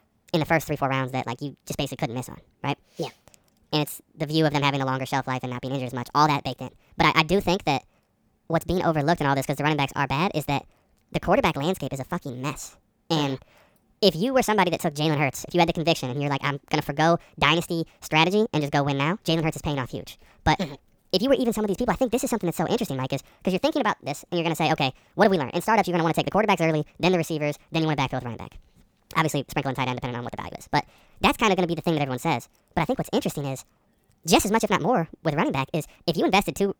in the first three, four rounds that like you just basically couldn't miss on, right? Yeah. And it's the view of them having the longer shelf life and not being injured as much, all that baked in. But I, I do think that. What's being overlooked in all this, because the running backs are bad, is that the quarterback landscape is a fucking mess. And mm-hmm. if you were somebody that took Jalen Hurts, if you had the conviction and you're like, I'm gonna forego dynasty strategy and just go win now, Jalen Hurts is paying off huge. But mm-hmm. if you were even some of these people, I think this is something that's so interesting, Mike, is cause you're thinking about this and you're gonna say, Okay. What have we learned? In startups, you're going to want to take the quarterbacks early, then the receivers, then you want to backfill with running back. Obviously, sprinkle and tight end depending on what the value is. But that's kind of going to be the thing that everyone says. But I think what's interesting is just as much, if not more, with running back is if you invested two,